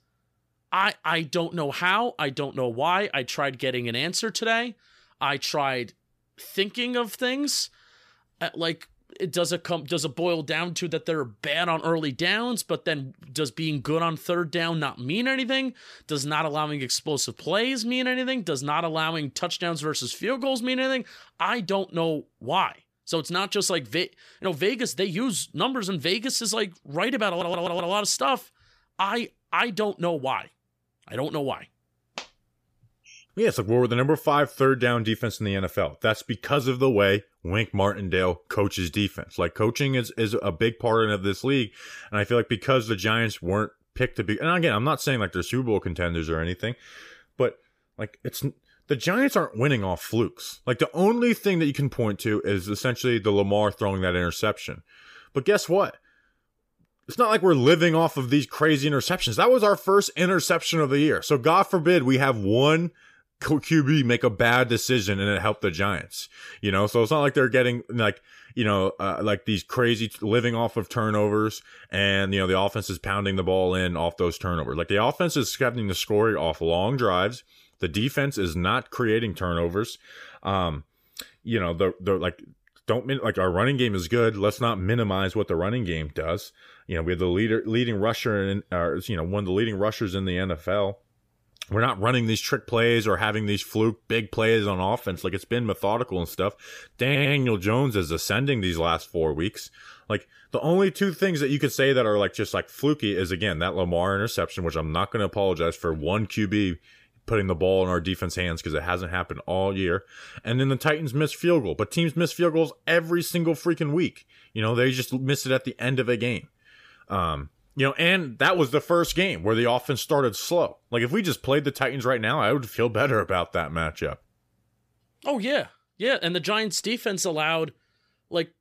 I I don't know how I don't know why I tried getting an answer today. I tried thinking of things at, like it does it come does it boil down to that they're bad on early downs but then does being good on third down not mean anything? does not allowing explosive plays mean anything? Does not allowing touchdowns versus field goals mean anything? I don't know why. So it's not just like Ve- you know Vegas they use numbers and Vegas is like right about a lot of stuff I I don't know why. I don't know why. Yeah, it's like we're the number five third down defense in the NFL. That's because of the way Wink Martindale coaches defense. Like coaching is is a big part of this league. And I feel like because the Giants weren't picked to be, and again, I'm not saying like they're Super Bowl contenders or anything, but like it's the Giants aren't winning off flukes. Like the only thing that you can point to is essentially the Lamar throwing that interception. But guess what? It's not like we're living off of these crazy interceptions. That was our first interception of the year. So God forbid we have one QB make a bad decision and it helped the Giants. You know, so it's not like they're getting like, you know, uh, like these crazy t- living off of turnovers and you know, the offense is pounding the ball in off those turnovers. Like the offense is grabbing the score off long drives. The defense is not creating turnovers. Um you know, they're they're like don't like our running game is good. Let's not minimize what the running game does. You know we have the leader, leading rusher, and you know one of the leading rushers in the NFL. We're not running these trick plays or having these fluke big plays on offense. Like it's been methodical and stuff. Daniel Jones is ascending these last four weeks. Like the only two things that you could say that are like just like fluky is again that Lamar interception, which I'm not going to apologize for. One QB putting the ball in our defense hands because it hasn't happened all year and then the titans missed field goal but teams miss field goals every single freaking week you know they just miss it at the end of a game um you know and that was the first game where the offense started slow like if we just played the titans right now i would feel better about that matchup oh yeah yeah and the giants defense allowed like